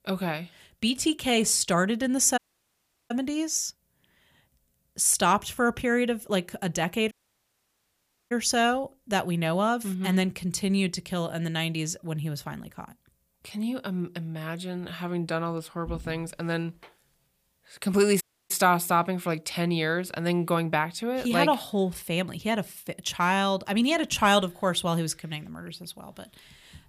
Okay. BTK started in the 70s, stopped for a period of like a decade or so that we know of, mm-hmm. and then continued to kill in the 90s when he was finally caught. Can you um, imagine having done all those horrible things and then. Completely stop stopping for like ten years and then going back to it. He like, had a whole family. He had a f- child. I mean, he had a child, of course, while he was committing the murders as well. But